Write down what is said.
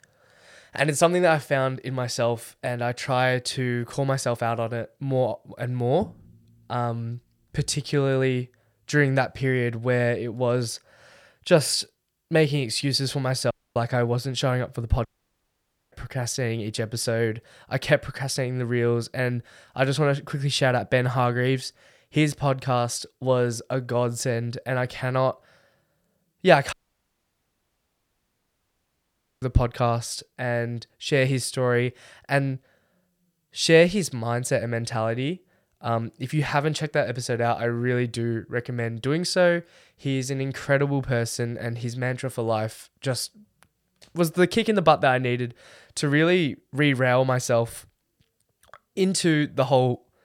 And it's something that I found in myself, and I try to call myself out on it more and more, um, particularly during that period where it was just. Making excuses for myself, like I wasn't showing up for the podcast. kept procrastinating each episode, I kept procrastinating the reels. And I just want to quickly shout out Ben Hargreaves. His podcast was a godsend. And I cannot, yeah, I can't the podcast and share his story and share his mindset and mentality. Um, if you haven't checked that episode out, I really do recommend doing so. He is an incredible person, and his mantra for life just was the kick in the butt that I needed to really rerail myself into the whole